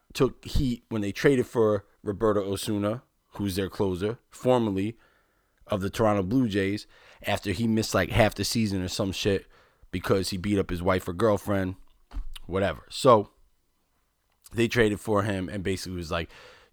took heat when they traded for Roberto Osuna, who's their closer formerly, of the Toronto Blue Jays. After he missed like half the season or some shit because he beat up his wife or girlfriend, whatever. So they traded for him and basically was like,